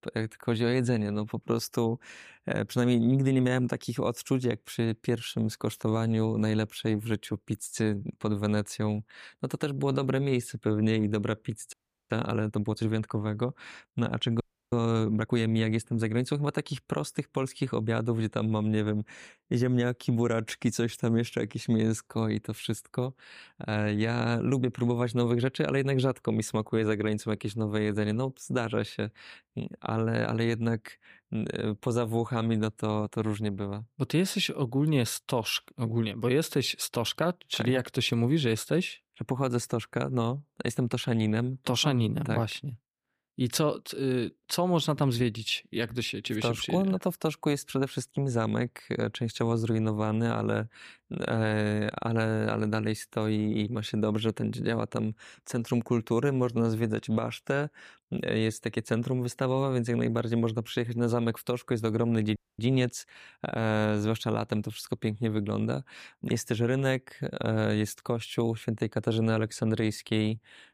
Jak chodzi o jedzenie, no po prostu przynajmniej nigdy nie miałem takich odczuć, jak przy pierwszym skosztowaniu najlepszej w życiu pizzy pod Wenecją. No to też było dobre miejsce pewnie i dobra pizza, ale to było coś wyjątkowego. No a czego brakuje mi, jak jestem za granicą? Chyba takich prostych polskich obiadów, gdzie tam mam, nie wiem, Ziemniaki, buraczki, coś tam jeszcze, jakieś mięsko i to wszystko. Ja lubię próbować nowych rzeczy, ale jednak rzadko mi smakuje za granicą jakieś nowe jedzenie. No, zdarza się, ale, ale jednak poza Włochami no to, to różnie bywa. Bo ty jesteś ogólnie stożką? Ogólnie, bo jesteś Stoszka, czyli tak. jak to się mówi, że jesteś? że Pochodzę z stożka, no, jestem Toszaninem. Toszaninem, tak. Tak. właśnie. I co, co można tam zwiedzić, jak do ciebie się przyjeden? No to w Toszku jest przede wszystkim zamek, częściowo zrujnowany, ale, ale, ale dalej stoi i ma się dobrze, Ten działa tam centrum kultury, można zwiedzać basztę, jest takie centrum wystawowe, więc jak najbardziej można przyjechać na zamek w Toszku, jest ogromny dziedziniec, zwłaszcza latem to wszystko pięknie wygląda. Jest też rynek, jest kościół świętej Katarzyny Aleksandryjskiej,